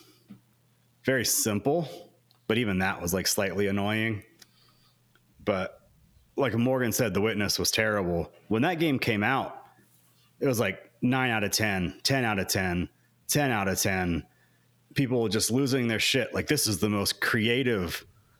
very simple but even that was like slightly annoying. But like Morgan said, The Witness was terrible. When that game came out, it was like 9 out of 10, 10 out of 10, 10 out of 10. People were just losing their shit. Like this is the most creative,